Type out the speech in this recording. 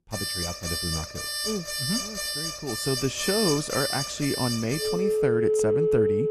puppetry outside of bunraku mm. mm-hmm. oh, that's very cool so the shows are actually on may 23rd at